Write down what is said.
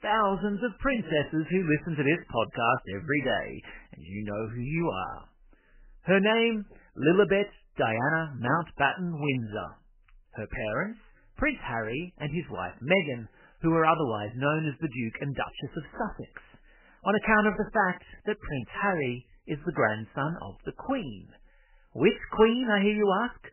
of princesses who listen to this podcast every day, and you know who you are. Her name, Lilibet Diana Mountbatten Windsor. Her parents, Prince Harry and his wife Meghan, who are otherwise known as the Duke and Duchess of Sussex, on account of the fact that Prince Harry is the grandson of the Queen. Which Queen, I hear you ask?